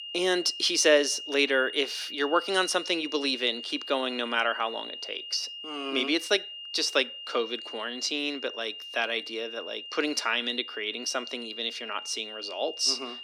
and he says later if you're working on something you believe in keep going no matter how long it takes mm. maybe it's like just like covid quarantine but like that idea that like putting time into creating something even if you're not seeing results mm-hmm.